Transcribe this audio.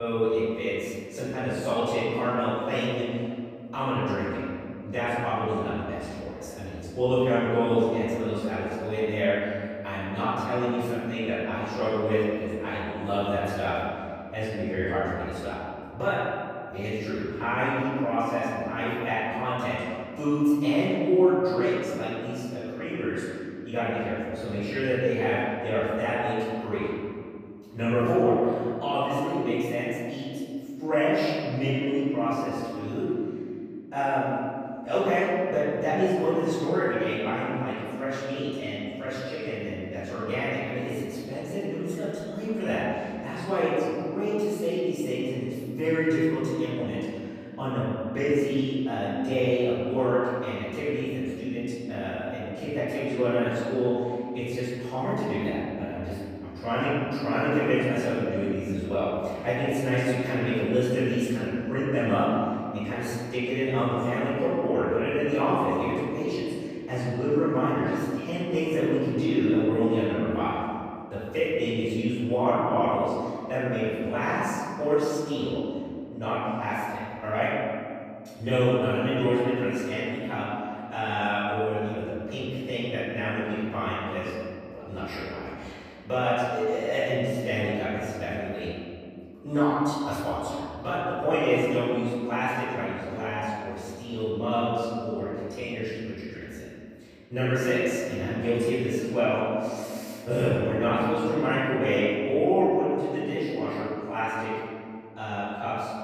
if it's some kind of salted caramel thing i'm gonna drink it that's probably not the best for us i mean it's full of chemicals and some of those phthalates go in there i'm not telling you something that i struggle with because i love that stuff and it's gonna be very hard for me to stop but it's true highly processed and high fat content foods and or drinks like these creamers you got to be careful so make sure that they have they are phthalate free number 4 obviously it makes sense eat fresh minimally processed food um okay but that means going to the store every day and buying like fresh meat and fresh chicken and that's organic i mean it's expensive and nobody's got time for that that's why it's great to say these things and it's very difficult to implement on a busy uh, day of work and activities, and student uh, and kids activities going on at school, it's just hard to do that. But I'm just I'm trying to trying to convince myself of doing these as well. I think it's nice to kind of make a list of these, kind of print them up, and kind of stick it in on the family corkboard, and put it in the office, give it to patients as a good reminder. Just ten things that we can do, and we're only on number five. The fifth thing is use water bottles that are made of glass or steel not plastic all right no not an endorsement for the stanley cup uh, or you know the pink thing that now nobody could find because well, i'm not sure why but and stanley cup is definitely not a sponsor but the point is don't use plastic try to use glass or steel mugs or containers to put your drinks in number six and i'm guilty of this as well Ugh, we're not supposed to microwave or put into the dishwasher plastic uh, cups